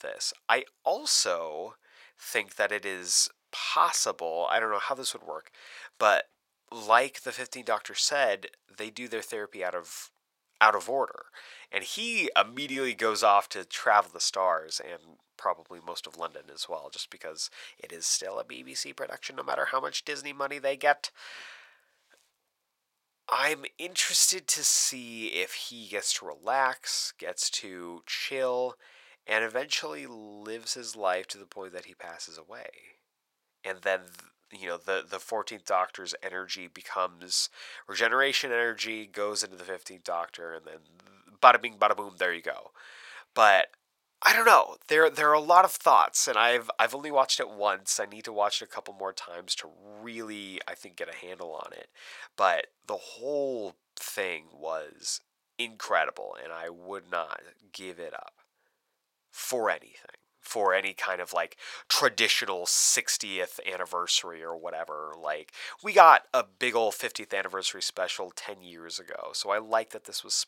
this. I also think that it is possible. I don't know how this would work, but like the fifteen Doctor said, they do their therapy out of, out of order, and he immediately goes off to travel the stars and probably most of London as well, just because it is still a BBC production, no matter how much Disney money they get. I'm interested to see if he gets to relax, gets to chill, and eventually lives his life to the point that he passes away. And then you know, the the 14th Doctor's energy becomes regeneration energy, goes into the 15th Doctor, and then bada bing bada boom, there you go. But I don't know. There, there are a lot of thoughts, and I've, I've only watched it once. I need to watch it a couple more times to really, I think, get a handle on it. But the whole thing was incredible, and I would not give it up for anything. For any kind of like traditional 60th anniversary or whatever. Like, we got a big old 50th anniversary special 10 years ago. So, I like that this was